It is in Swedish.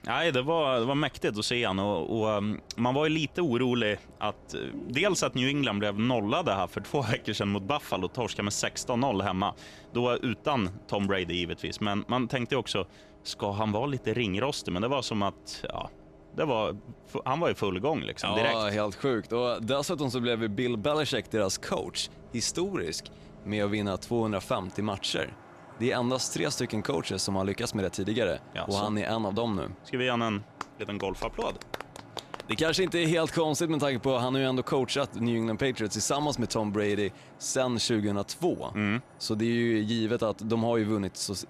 det var, det var mäktigt att se igen och, och um, Man var ju lite orolig, att, dels att New England blev nollade här för två veckor sedan mot Buffalo, torska med 16-0 hemma. Då utan Tom Brady givetvis, men man tänkte också, ska han vara lite ringrostig? Men det var som att, ja... Det var, han var i full gång liksom, ja. direkt. Ja, helt sjukt. Och dessutom så blev Bill Belichick deras coach, historisk med att vinna 250 matcher. Det är endast tre stycken coacher som har lyckats med det tidigare, ja, och han är en av dem nu. Ska vi ge han en liten golfapplåd? Det kanske inte är helt konstigt med tanke på att han har ju ändå coachat New England Patriots tillsammans med Tom Brady sedan 2002. Mm. Så det är ju givet att de har ju vunnit så